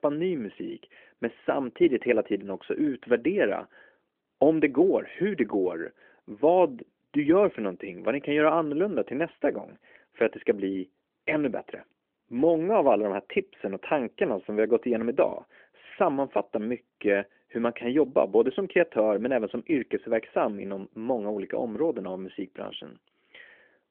ny musik. Men samtidigt hela tiden också utvärdera. Om det går, hur det går, vad du gör för någonting, vad ni kan göra annorlunda till nästa gång. För att det ska bli ännu bättre. Många av alla de här tipsen och tankarna som vi har gått igenom idag sammanfattar mycket hur man kan jobba både som kreatör men även som yrkesverksam inom många olika områden av musikbranschen.